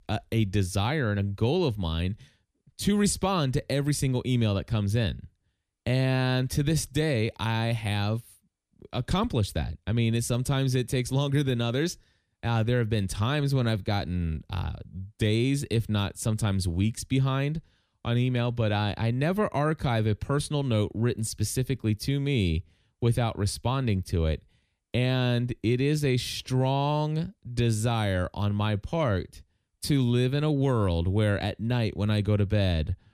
a desire and a goal of mine to respond to every single email that comes in and to this day i have Accomplish that. I mean, it's, sometimes it takes longer than others. Uh, there have been times when I've gotten uh, days, if not sometimes weeks, behind on email, but I, I never archive a personal note written specifically to me without responding to it. And it is a strong desire on my part to live in a world where at night when I go to bed,